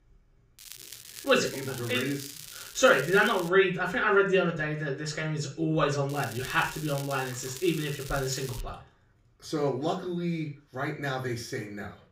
was able to read. Sorry, did I not read I think I read the other day that this game is always online. You have to be online it's just, even if you're playing a single player. So luckily right now they say no.